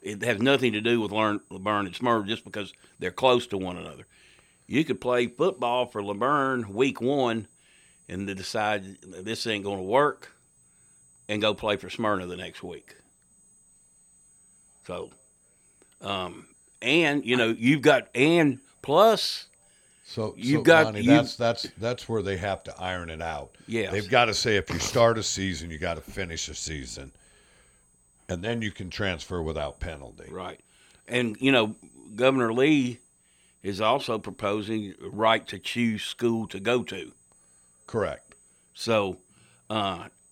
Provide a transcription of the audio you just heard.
it has nothing to do with learn Leburn and Smyrna just because they're close to one another you could play football for Leburn week one and then decide this ain't going to work and go play for Smyrna the next week. So, um, and you know, you've got and plus. So you've so, got Monty, that's you've, that's that's where they have to iron it out. Yeah, they've got to say if you start a season, you got to finish a season, and then you can transfer without penalty. Right. And you know, Governor Lee is also proposing right to choose school to go to. Correct. So, uh,